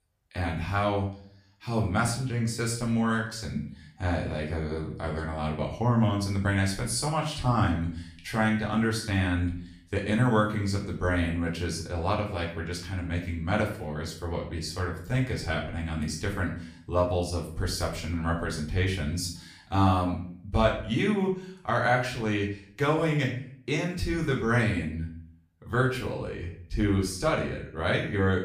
and how how messaging system works, and uh, like I, I learn a lot about hormones in the brain. I spent so much time trying to understand the inner workings of the brain, which is a lot of like we're just kind of making metaphors for what we sort of think is happening on these different levels of perception and representations. Um, but you are actually going into the brain virtually to study it, right? You're.